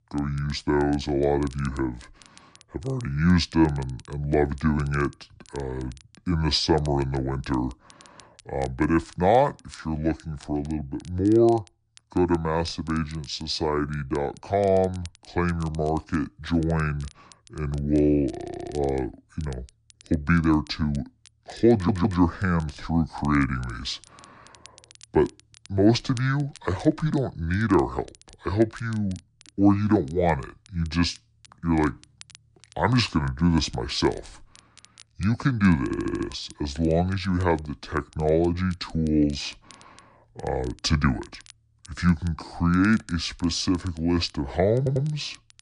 go use those. A lot of you have, have already used them and, and love doing it uh, in the summer and the winter. Um, but if not, if you're looking for a little bit more, go to massiveagentsociety.com claim your market, join and we'll uh, you know we'll be there to hold your hand through creating these. Most of you, I hope you don't need our help. I hope you, or you don't want it. You just, you're like, I'm just going to do this myself. You can do this as long as you have the technology tools uh, to do it. If you can create a specific list of homes,